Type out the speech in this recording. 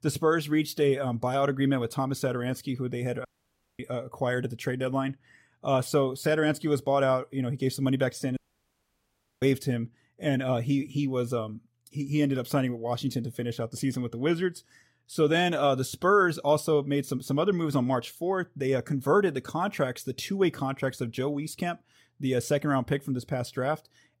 the Spurs reached a um, buyout agreement with Thomas Saturansky, who they had uh, acquired at the trade deadline. Uh, so Saturansky was bought out, you know, he gave some money back to San waived him and uh he he was um he ended up signing with washington to finish out the season with the wizards so then uh, the spurs also made some some other moves on march 4th they uh, converted the contracts the two-way contracts of joe wieskamp the uh, second round pick from this past draft